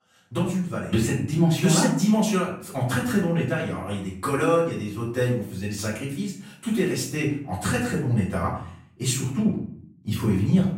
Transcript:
dans une vallée. De cette dimension-là De cette dimension-là, en très, très bon état. Il y, a, alors, il y a des colonnes, il y a des hôtels où on faisait des sacrifices. Tout est resté en très, très bon état. Et surtout. Il faut y venir